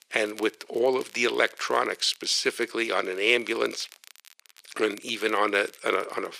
And with all of the electronics, specifically on an ambulance, and even on a, on a on a